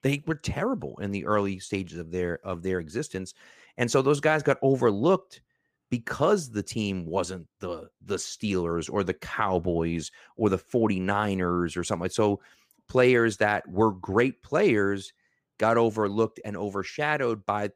they were terrible in the early stages of their of their existence. And so those guys got overlooked because the team wasn't the the Steelers or the Cowboys or the 49ers or something like so. Players that were great players got overlooked and overshadowed by